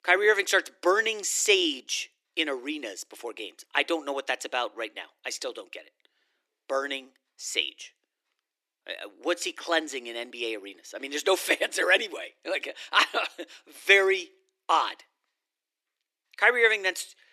Kyrie Irving starts burning sage in arenas before games. I don't know what that's about right now. I still don't get it. Burning sage. What's he cleansing in NBA arenas? I mean, there's no fans there anyway. Like, very odd. Kyrie Irving then